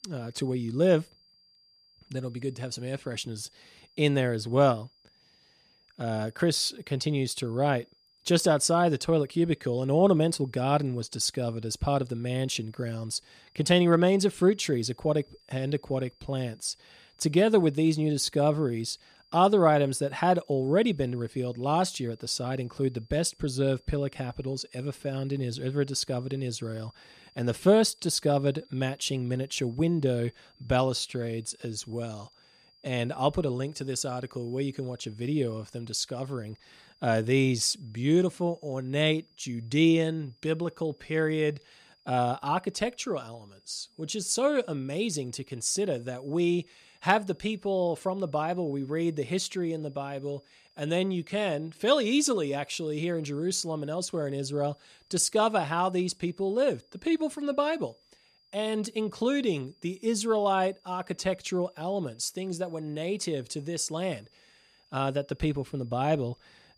uh, to where you live, then it'll be good to have some air fresheners in there as well. Uh, Chris continues to write. Just outside the toilet cubicle, an ornamental garden was discovered as part of the mansion grounds containing remains of fruit trees, aquatic and aquatic plants. Together with these new discoveries, other items that had already been revealed last year at the site include the best preserved pillar capitals ever found in, ever discovered in Israel, and the first discovered matching miniature window balustrades as well. And I'll put a link to this article where you can watch a video of them discovering uh, these beautiful, ornate Judean, biblical period uh, architectural elements, which is so amazing to consider that we have the people from the Bible, we read the history in the Bible, and then you can fairly easily, actually, here in Jerusalem and elsewhere in Israel, discover how these people lived the people from the Bible. And including the Israelite architectural elements, things that were native to this land, uh, that the people from the Bible,